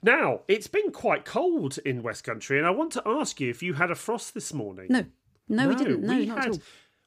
now it's been quite cold in West Country, and I want to ask you if you had a frost this morning. No, no, no we, we didn't. No, we not had- at all.